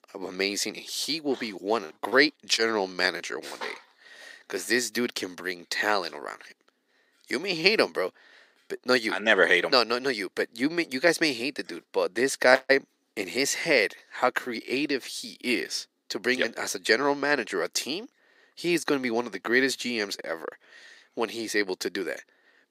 of amazing he will be one great general manager one day cuz this dude can bring talent around him you may hate him bro but no you I never hate him no no no you but you may, you guys may hate the dude but this guy in his head how creative he is to bring yep. in as a general manager a team, he's going to be one of the greatest GMs ever when he's able to do that